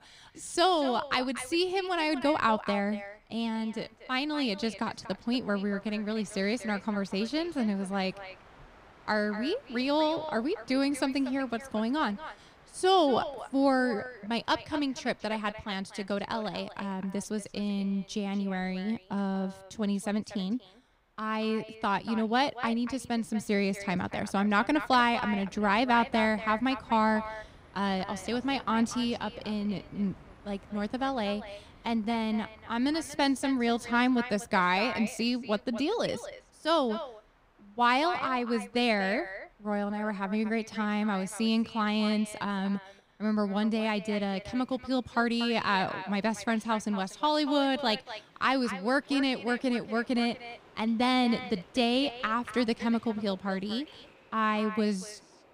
so i would see him when i would go out there and finally it just got to the point where we were getting really serious in our conversations and it was like are we real? Are we doing something here? What's going on? So, for my upcoming trip that I had planned to go to LA, um, this was in January of 2017, I thought, you know what? I need to spend some serious time out there. So, I'm not going to fly. I'm going to drive out there, have my car. Uh, I'll stay with my auntie up in like north of LA. And then I'm going to spend some real time with this guy and see what the deal is. So, while I was there, Royal and I were having a great time. I was seeing clients. Um, I remember one day I did a chemical peel party at my best friend's house in West Hollywood. Like I was working it, working it, working it. And then the day after the chemical peel party, I was